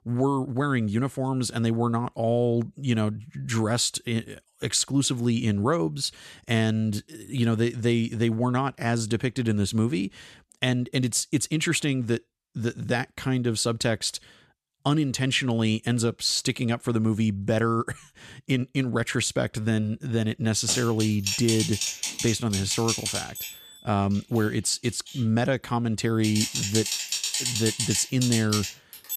were wearing uniforms and they were not all you know dressed in, exclusively in robes, and you know they they they were not as depicted in this movie. And, and it's it's interesting that, that that kind of subtext unintentionally ends up sticking up for the movie better in, in retrospect than than it necessarily did based on the historical fact um, where it's it's meta commentary that that that's in there